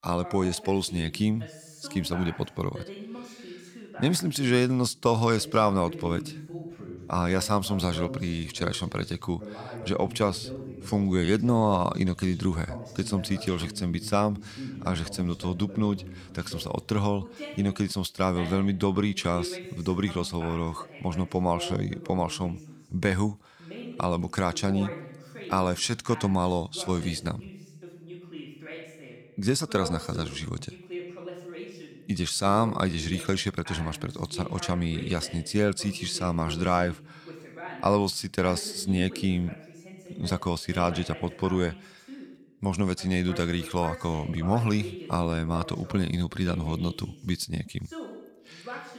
ale pôjde spolu s niekým, s kým sa bude podporovať. Nemyslím si, že jedno z toho je správna odpoveď. A ja sám som zažil pri včerajšom preteku, že občas... Funguje jedno a inokedy druhé. Keď som cítil, že chcem byť sám a že chcem do toho dupnúť, tak som sa odtrhol. Inokedy som strávil veľmi dobrý čas v dobrých rozhovoroch, možno po pomalšom po behu alebo kráčaní, ale všetko to malo svoj význam. Kde sa teraz nachádzaš v živote? Ideš sám a ideš rýchlejšie, pretože máš pred očami jasný cieľ, cítiš sa, máš drive, alebo si teraz s niekým za koho si rád, že ťa podporuje. Možno veci nejdu tak rýchlo, ako by mohli, ale má to úplne inú pridanú hodnotu byť s niekým.